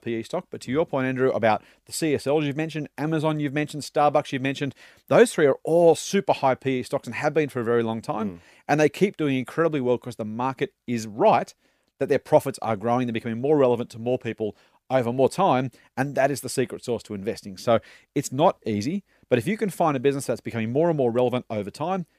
PE stock. But to your point, Andrew, about the CSLs you've mentioned, Amazon you've mentioned, Starbucks you've mentioned, those three are all super high PE stocks and have been for a very long time. Mm. And they keep doing incredibly well because the market is right that their profits are growing. They're becoming more relevant to more people over more time. And that is the secret sauce to investing. So it's not easy, but if you can find a business that's becoming more and more relevant over time,